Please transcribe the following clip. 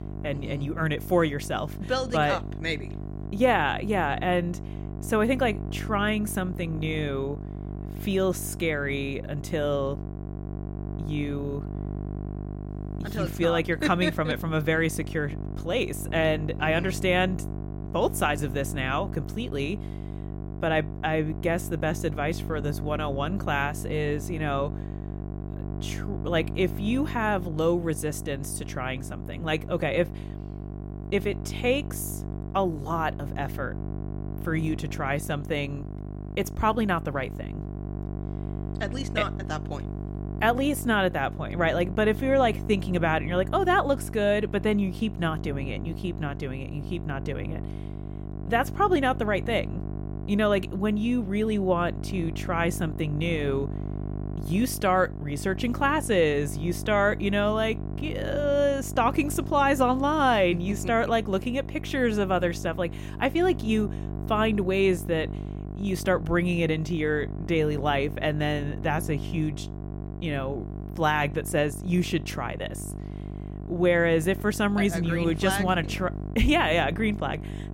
and mm-hmm. and you earn it for yourself building but up maybe yeah yeah and so i think like trying something new feels scary until you until you feel not. like you're coming from it from a very secure place and mm-hmm. i understand both sides of this now completely but i i guess the best advice for this 101 class is you know tr- like if you have low resistance to trying something like okay if if it takes a lot of effort for you to try something it's probably not the right thing at least not it- at that point at least not at that point, right? Like, but if you're like thinking about it and you're like, oh, that looks good, but then you keep not doing it and you keep not doing it and you keep not doing it, that's probably not the right thing. You know, like when you really want to try something new, you start researching classes, you start, you know, like uh, stocking supplies online, you start like looking at pictures of other stuff. Like, I feel like you find ways that you start bringing it into your daily life. And then that's a huge you know, flag that says you should try this. Whereas, if for some reason you would flag. just want to try, yeah, yeah, a green flag.